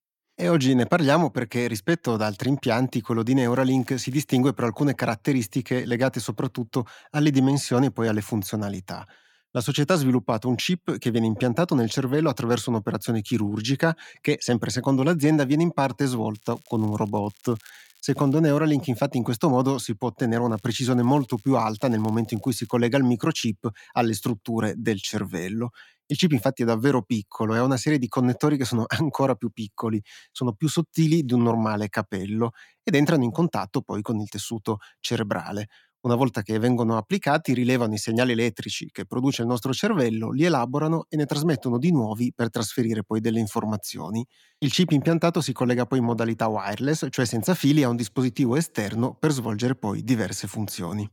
E oggi ne parliamo perché rispetto ad altri impianti quello di Neuralink si distingue per alcune caratteristiche legate soprattutto alle dimensioni e poi alle funzionalità. La società ha sviluppato un chip che viene impiantato nel cervello attraverso un'operazione chirurgica che, sempre secondo l'azienda, viene in parte svolta con un robot. Secondo Neuralink infatti in questo modo si può ottenere una precisione molto più alta nel momento in cui si collega il microchip alle strutture del cervello. Il chip infatti è davvero piccolo, ha una serie di connettori che sono ancora più piccoli, sono più sottili di un normale capello ed entrano in contatto poi con il tessuto cerebrale. Una volta che vengono applicati rilevano i segnali elettrici che produce il nostro cervello, li elaborano e ne trasmettono di nuovi per trasferire poi delle informazioni. Il chip impiantato si collega poi in modalità wireless, cioè senza fili, a un dispositivo esterno per svolgere poi diverse funzioni.